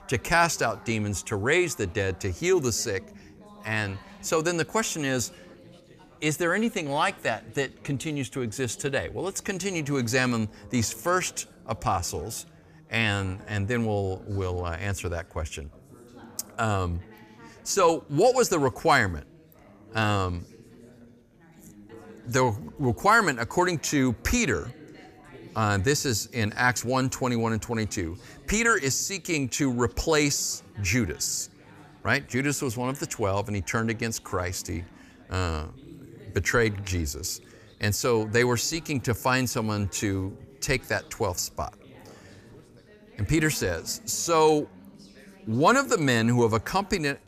to cast out demons, to raise the dead, to heal the sick. And so then the question is, is there anything like that that continues to exist today? Well, let's continue to examine these first apostles, and and then we'll we'll answer that question. Um, so, what was the requirement? Um, the requirement, according to Peter, uh, this is in Acts 1 21 and 22. Peter is seeking to replace Judas, right? Judas was one of the 12, and he turned against Christ. He uh, betrayed Jesus. And so they were seeking to find someone to take that 12th spot. And Peter says, So, one of the men who have accompanied.